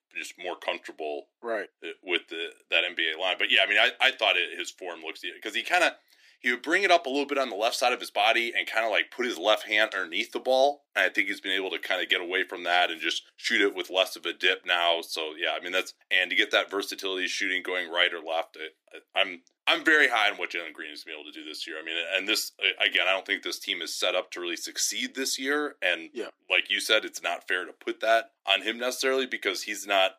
just more comfortable, right, with the that NBA line. But yeah, I mean, I I thought it, his form looks because he kind of. He would bring it up a little bit on the left side of his body and kind of like put his left hand underneath the ball. And I think he's been able to kind of get away from that and just shoot it with less of a dip now. So yeah, I mean that's and to get that versatility shooting going right or left, I, I'm I'm very high on what Jalen Green is going to be able to do this year. I mean, and this again, I don't think this team is set up to really succeed this year. And yeah, like you said, it's not fair to put that. On him necessarily because he's not,